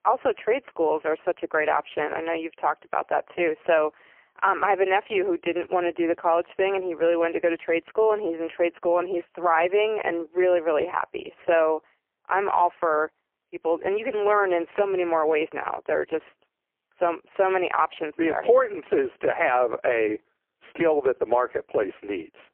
also trade schools are such a great option. I know you've talked about that too. So, um, I have a nephew who didn't want to do the college thing, and he really wanted to go to trade school, and he's in trade school and he's thriving and really, really happy. So, I'm all for people, and you can learn in so many more ways now. They're just so so many options. There. the importance is to have a skill that the marketplace needs